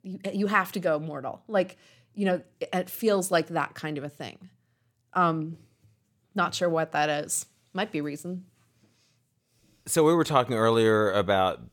you, you, you have to go mortal like you know it feels like that kind of a thing um not sure what that is might be reason so we were talking earlier about